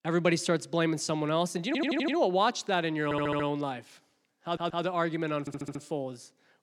Everybody starts blaming someone else. And do you know what? Watch that in your own life, how the argument unfolds. We, we,